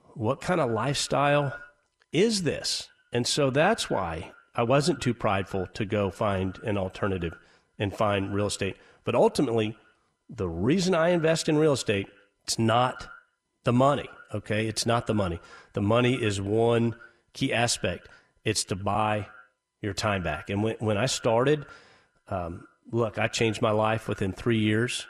what kind of lifestyle? Is this? And so that's why I wasn't too prideful to go find an alternative and find real estate. But ultimately, the reason I invest in real estate, it's not the money. Okay. It's not the money. The money is one key aspect, it's to buy your time back. And when, when I started, um, look, I changed my life within three years,